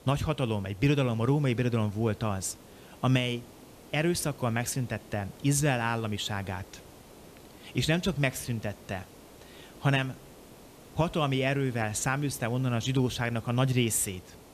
nagy hatalom, egy birodalom, a római birodalom volt az, amely erőszakkal megszüntette Izrael államiságát, és nem csak megszüntette, hanem hatalmi erővel száműzte onnan a zsidóságnak a nagy részét,